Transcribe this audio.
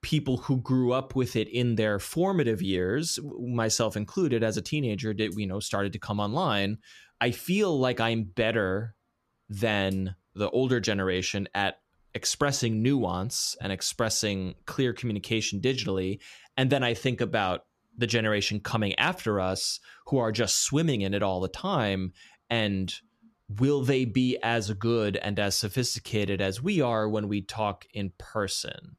people who grew up with it in their formative years, myself included, as a teenager, did we you know started to come online? I feel like I'm better than the older generation at expressing nuance and expressing clear communication digitally. And then I think about the generation coming after us who are just swimming in it all the time and will they be as good and as sophisticated as we are when we talk in person